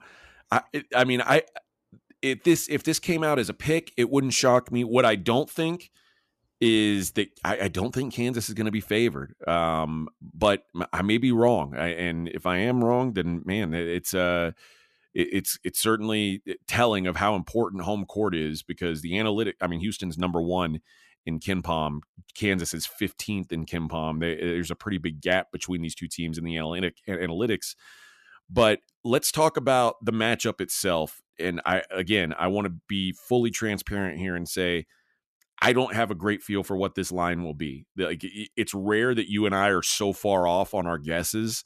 I, I mean, I if this if this came out as a pick, it wouldn't shock me. What I don't think is that I, I don't think Kansas is going to be favored. Um, but I may be wrong, I, and if I am wrong, then man, it, it's uh it, it's it's certainly telling of how important home court is because the analytic. I mean, Houston's number one. In Ken Palm. Kansas is fifteenth in Ken Palm. There's a pretty big gap between these two teams in the analytics. But let's talk about the matchup itself. And I again, I want to be fully transparent here and say I don't have a great feel for what this line will be. Like, it's rare that you and I are so far off on our guesses.